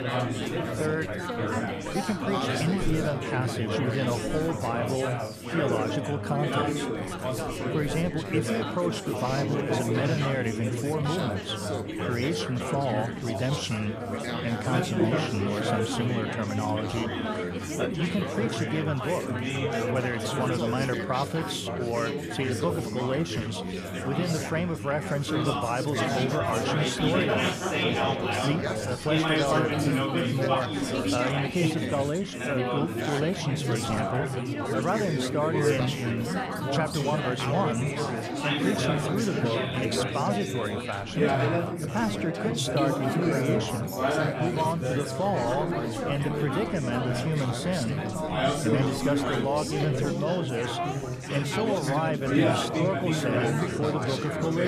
Third, we can preach any given passage within a whole Bible theological context. For example, if you approach the Bible as a meta narrative in four movements creation, fall, redemption, and consummation, or some similar terminology, uh, you can preach a given book. Whether it's one of the minor prophets or, say, the book of Galatians, within the frame of reference of the Bible's overarching storyline. Me uh, fleshed it out a, a bit more uh, in the case of Galatians, uh, Gal- Galatians for example. Uh, rather than starting in in chapter 1, verse 1, and preaching through the book in expository fashion, a pastor could start with creation, move on to the fall and the predicament of human sin. And then discuss the law given through Moses, and so arrive at the historical setting for the book of